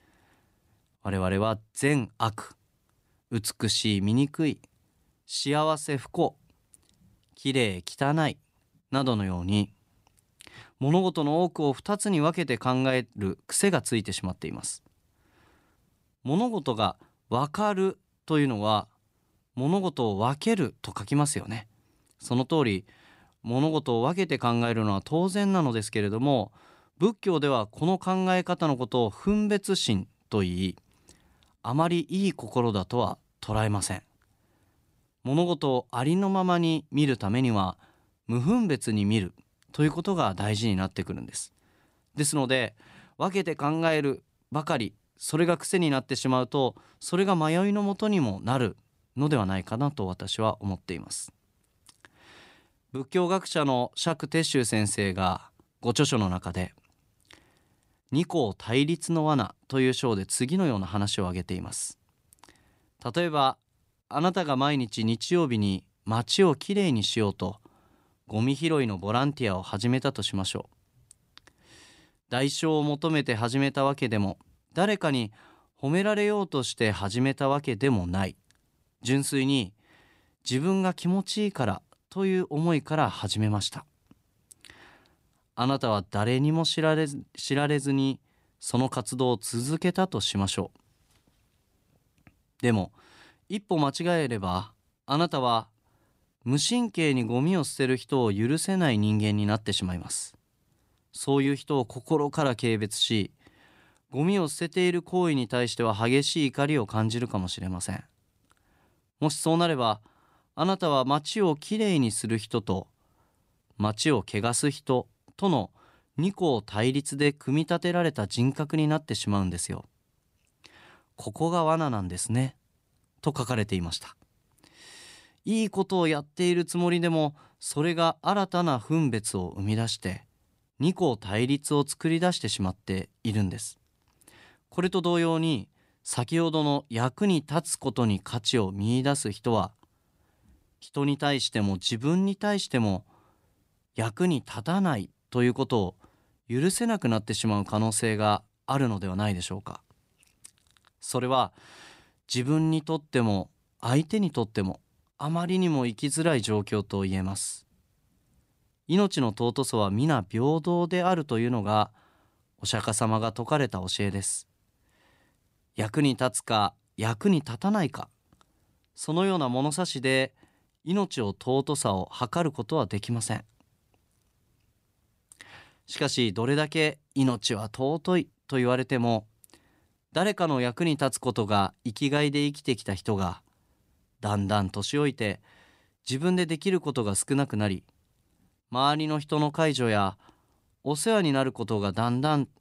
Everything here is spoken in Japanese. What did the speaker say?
。我々は善悪、美しい醜い、幸せ不幸、綺麗汚いなどのように、物事の多くを二つに分けて考える癖がついてしまっています。物事がわかるというのは、物事を分けると書きますよね。その通り物事を分けて考えるのは当然なのですけれども仏教ではこの考え方のことを分別心と言いいあまりいい心だとは捉えません物事をありのままに見るためには無分別に見るということが大事になってくるんですですので分けて考えるばかりそれが癖になってしまうとそれが迷いのもとにもなるのではないかなと私は思っています。仏教学者の釈徹宗先生がご著書の中で「二項対立の罠」という章で次のような話を挙げています。例えばあなたが毎日日曜日に街をきれいにしようとゴミ拾いのボランティアを始めたとしましょう。代償を求めて始めたわけでも誰かに褒められようとして始めたわけでもない純粋に自分が気持ちいいからという思いから始めましたあなたは誰にも知ら,れず知られずにその活動を続けたとしましょうでも一歩間違えればあなたは無神経にゴミを捨てる人を許せない人間になってしまいますそういう人を心から軽蔑しゴミを捨てている行為に対しては激しい怒りを感じるかもしれませんもしそうなればあなたは街をきれいにする人と街を汚す人との二項対立で組み立てられた人格になってしまうんですよここが罠なんですねと書かれていましたいいことをやっているつもりでもそれが新たな分別を生み出して二項対立を作り出してしまっているんですこれと同様に先ほどの役に立つことに価値を見いだす人は人に対しても自分に対しても役に立たないということを許せなくなってしまう可能性があるのではないでしょうかそれは自分にとっても相手にとってもあまりにも生きづらい状況と言えます命の尊さは皆平等であるというのがお釈迦様が説かれた教えです役に立つか役に立たないかそのような物差しで命を尊さを図ることはできませんしかしどれだけ命は尊いと言われても誰かの役に立つことが生きがいで生きてきた人がだんだん年老いて自分でできることが少なくなり周りの人の介助やお世話になることがだんだん